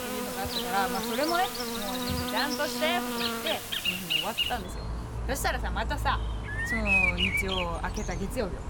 ていうのがあったからまあそれもねもうんちゃんちゃんとしたよとか言ってその日も終わったんですよそしたらさまたさその日曜明けた月曜日を